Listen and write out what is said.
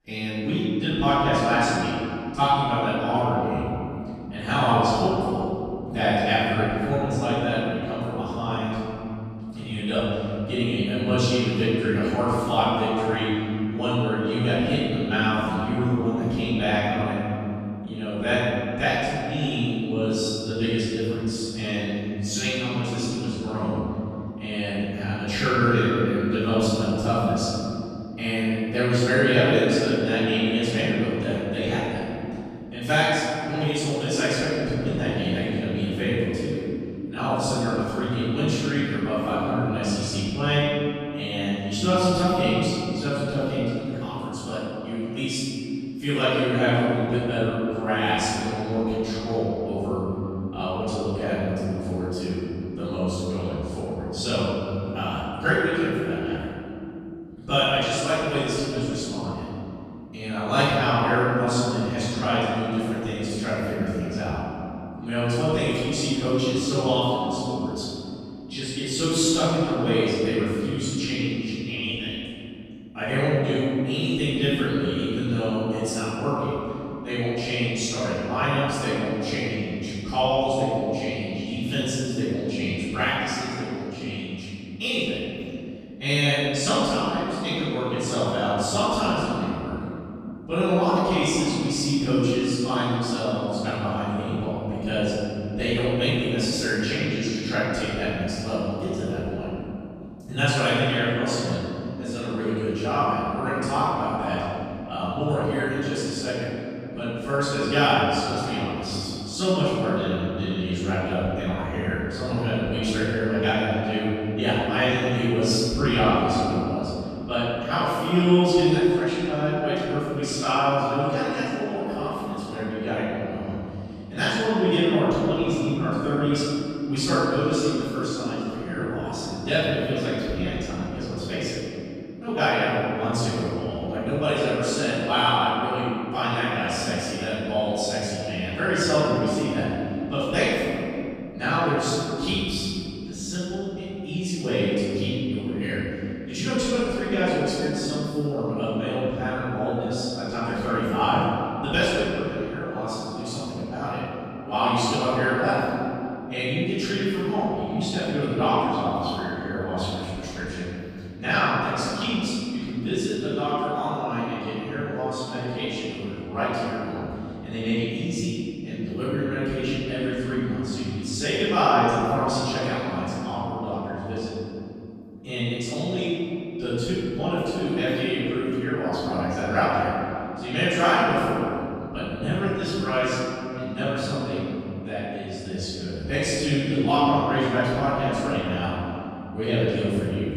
And we did a podcast last week talking about that Auburn game and how I was hopeful that after a performance like that, where you come from behind and you end up getting a, a much needed victory, a hard fought victory, one where you got hit in the mouth and you were the one that came back on it, you know, that, that to me was the biggest difference. And seeing how much this team has grown and matured and, and, and developed some mental toughness. And there was very evident in that game against Vanderbilt that they had that. In fact, going against Ole Miss, I expect them to win that game. That game's going to be in Fayetteville too. And now all of a sudden you're on a three-game win streak. You're above 500 in SEC play. And you still have some tough games. You still have some tough games in the conference. But you at least feel like you have a little bit better grasp and a little more control over uh, what to look at and what to look forward to the most going forward. So uh, great weekend for that matter but i just like the way this team has responded and i like how eric musselman has tried to do different things to try to figure things out you know, it's one thing if you see coaches so often in sports just get so stuck in their ways that they refuse to change anything like they won't do anything differently even though it's not working they won't change starting lineups they won't change calls they won't change defenses they won't change practices they won't change anything and sometimes it could work itself out. Sometimes it may work. But in a lot of cases, we see coaches find themselves kind of behind the eight ball because they don't make the necessary changes to try to take that next level and get to that point. And that's what I think Eric Musselman has done a really good job at. And we're going to talk about that uh, more here in just a second. But first, as guys, let's be honest. So much of our identity is wrapped up in our hair. Someone who had to bleach their hair like I had to do. Yeah, my identity was pretty obvious of what it was. But how it feels, getting that fresh cut, the way it's perfectly styled, you know, you kind of got a little more confidence whenever you got it going on. And that's when we get into our twenties and even our thirties, we start noticing the first signs of hair loss. And it definitely feels like it's panic time because let's face it. No guy ever wants to go bald. Like nobody's ever said, wow, I really find that guy sexy, that bald, sexy man. Very seldom do we see that. But thankfully, now there's keeps, the simple and easy way to keep your hair. Did you know two out of three guys will experience some form of male pattern baldness by the time they're 35? The best way to prevent hair loss is to do something about it while you still have hair left and you can get treated from home you used to have to go to the doctor's office for your hair loss prescription now thanks to keeps you can visit a doctor online and get hair loss medication delivered right to your home and they make it easy and deliver your medication every three months so you can say goodbye to the pharmacy checkout lines and awkward doctor's visit and it's only the two one of two fda approved hair loss products that are out there so you may have tried them before but never at this price and never something that is this good. And thanks to the Locked On Razorbacks podcast right now, we have a deal for you. If